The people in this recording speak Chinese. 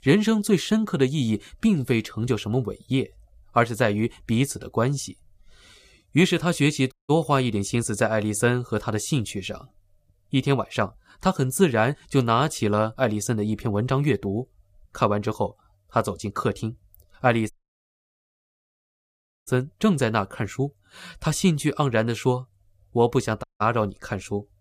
人生最深刻的意义，并非成就什么伟业，而是在于彼此的关系。于是，他学习多花一点心思在艾丽森和他的兴趣上。一天晚上，他很自然就拿起了艾丽森的一篇文章阅读。看完之后，他走进客厅，艾丽森正在那看书。他兴趣盎然地说：“我不想打扰你看书